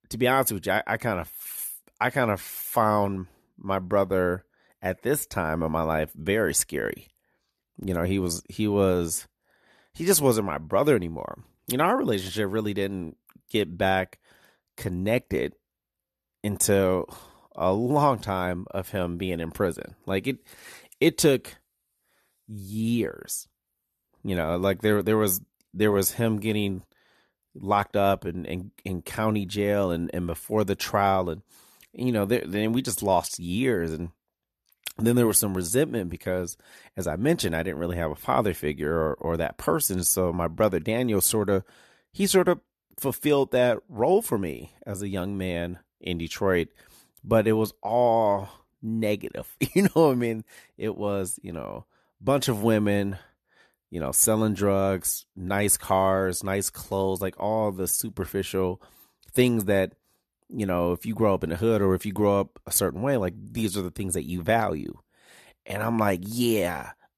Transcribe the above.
to be honest with you, I kind of I kind of found my brother at this time of my life very scary, you know he was he was he just wasn't my brother anymore, you know our relationship really didn't get back connected until a long time of him being in prison like it it took years you know like there there was there was him getting locked up and in and, and county jail and and before the trial and you know there, then we just lost years and then there was some resentment because as I mentioned I didn't really have a father figure or, or that person so my brother Daniel sort of he sort of fulfilled that role for me as a young man in Detroit. But it was all negative. You know what I mean? It was, you know, bunch of women, you know, selling drugs, nice cars, nice clothes, like all the superficial things that, you know, if you grow up in the hood or if you grow up a certain way, like these are the things that you value. And I'm like, yeah,